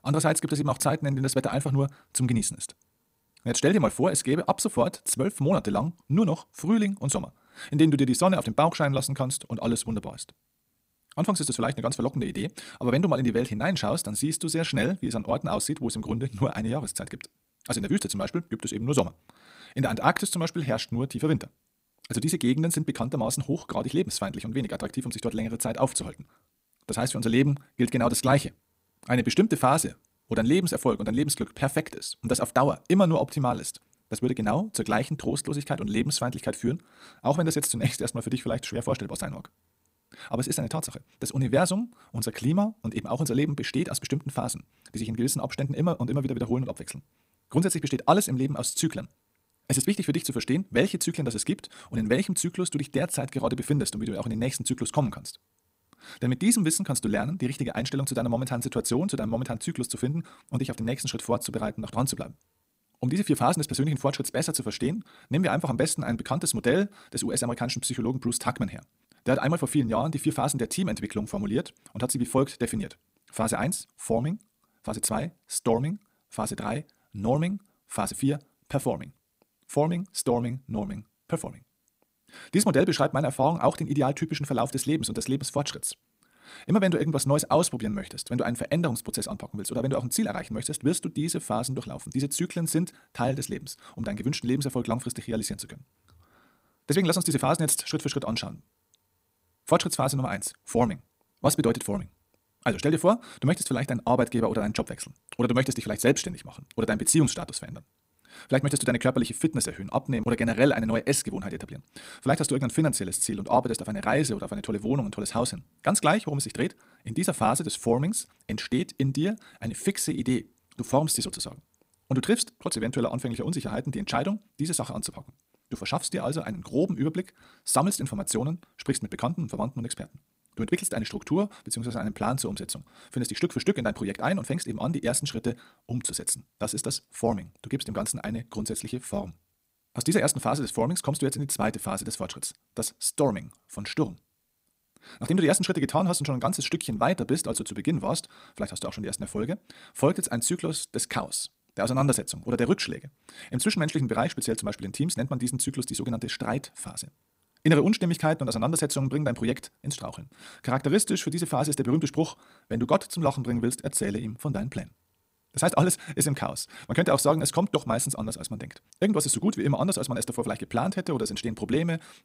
Andererseits gibt es eben auch Zeiten, in denen das Wetter einfach nur zum Genießen ist. Und jetzt stell dir mal vor, es gäbe ab sofort zwölf Monate lang nur noch Frühling und Sommer, in denen du dir die Sonne auf den Bauch scheinen lassen kannst und alles wunderbar ist. Anfangs ist das vielleicht eine ganz verlockende Idee, aber wenn du mal in die Welt hineinschaust, dann siehst du sehr schnell, wie es an Orten aussieht, wo es im Grunde nur eine Jahreszeit gibt. Also in der Wüste zum Beispiel gibt es eben nur Sommer. In der Antarktis zum Beispiel herrscht nur tiefer Winter. Also diese Gegenden sind bekanntermaßen hochgradig lebensfeindlich und wenig attraktiv, um sich dort längere Zeit aufzuhalten. Das heißt, für unser Leben gilt genau das Gleiche. Eine bestimmte Phase, wo dein Lebenserfolg und dein Lebensglück perfekt ist und das auf Dauer immer nur optimal ist, das würde genau zur gleichen Trostlosigkeit und Lebensfeindlichkeit führen, auch wenn das jetzt zunächst erstmal für dich vielleicht schwer vorstellbar sein mag. Aber es ist eine Tatsache. Das Universum, unser Klima und eben auch unser Leben besteht aus bestimmten Phasen, die sich in gewissen Abständen immer und immer wieder wiederholen und abwechseln. Grundsätzlich besteht alles im Leben aus Zyklen. Es ist wichtig für dich zu verstehen, welche Zyklen das es gibt und in welchem Zyklus du dich derzeit gerade befindest und wie du auch in den nächsten Zyklus kommen kannst. Denn mit diesem Wissen kannst du lernen, die richtige Einstellung zu deiner momentanen Situation, zu deinem momentanen Zyklus zu finden und dich auf den nächsten Schritt vorzubereiten, noch dran zu bleiben. Um diese vier Phasen des persönlichen Fortschritts besser zu verstehen, Nehmen wir einfach am besten ein bekanntes Modell des US-amerikanischen Psychologen Bruce Tuckman her. Der hat einmal vor vielen Jahren die vier Phasen der Teamentwicklung formuliert und hat sie wie folgt definiert. Phase 1, Forming, Phase 2, Storming, Phase 3, Norming, Phase 4, Performing. Forming, Storming, Norming, Performing. Dieses Modell beschreibt meiner Erfahrung auch den idealtypischen Verlauf des Lebens und des Lebensfortschritts. Immer wenn du irgendwas Neues ausprobieren möchtest, wenn du einen Veränderungsprozess anpacken willst oder wenn du auch ein Ziel erreichen möchtest, wirst du diese Phasen durchlaufen. Diese Zyklen sind Teil des Lebens, um deinen gewünschten Lebenserfolg langfristig realisieren zu können. Deswegen lass uns diese Phasen jetzt Schritt für Schritt anschauen. Fortschrittsphase Nummer 1: Forming. Was bedeutet Forming? Also, stell dir vor, du möchtest vielleicht deinen Arbeitgeber oder deinen Job wechseln. Oder du möchtest dich vielleicht selbstständig machen oder deinen Beziehungsstatus verändern. Vielleicht möchtest du deine körperliche Fitness erhöhen, abnehmen oder generell eine neue Essgewohnheit etablieren. Vielleicht hast du irgendein finanzielles Ziel und arbeitest auf eine Reise oder auf eine tolle Wohnung und tolles Haus hin. Ganz gleich, worum es sich dreht, in dieser Phase des Formings entsteht in dir eine fixe Idee. Du formst sie sozusagen. Und du triffst trotz eventueller anfänglicher Unsicherheiten die Entscheidung, diese Sache anzupacken. Du verschaffst dir also einen groben Überblick, sammelst Informationen, sprichst mit Bekannten und Verwandten und Experten. Du entwickelst eine Struktur bzw. einen Plan zur Umsetzung, findest dich Stück für Stück in dein Projekt ein und fängst eben an, die ersten Schritte umzusetzen. Das ist das Forming. Du gibst dem Ganzen eine grundsätzliche Form. Aus dieser ersten Phase des Formings kommst du jetzt in die zweite Phase des Fortschritts, das Storming von Sturm. Nachdem du die ersten Schritte getan hast und schon ein ganzes Stückchen weiter bist, als du zu Beginn warst, vielleicht hast du auch schon die ersten Erfolge, folgt jetzt ein Zyklus des Chaos, der Auseinandersetzung oder der Rückschläge. Im zwischenmenschlichen Bereich, speziell zum Beispiel in Teams, nennt man diesen Zyklus die sogenannte Streitphase. Innere Unstimmigkeiten und Auseinandersetzungen bringen dein Projekt ins Straucheln. Charakteristisch für diese Phase ist der berühmte Spruch: Wenn du Gott zum Lachen bringen willst, erzähle ihm von deinen Plänen. Das heißt, alles ist im Chaos. Man könnte auch sagen, es kommt doch meistens anders, als man denkt. Irgendwas ist so gut wie immer anders, als man es davor vielleicht geplant hätte oder es entstehen Probleme,